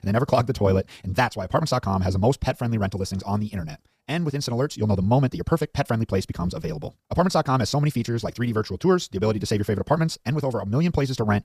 and they never clog the toilet. And that's why Apartments.com has the most pet friendly rental listings on the internet. And with instant alerts, you'll know the moment that your perfect pet friendly place becomes available. Apartments.com has so many features like 3D virtual tours, the ability to save your favorite apartments, and with over a million places to rent,